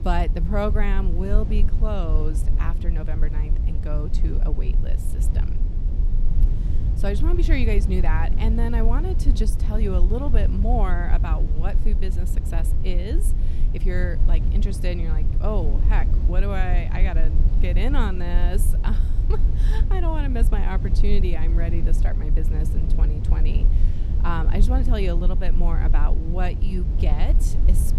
but the program will be closed after november 9th and go to a waitlist system so, I just want to be sure you guys knew that. And then I wanted to just tell you a little bit more about what food business success is. If you're like interested and you're like, oh, heck, what do I, I got to get in on this. I don't want to miss my opportunity. I'm ready to start my business in 2020. Um, I just want to tell you a little bit more about what you get,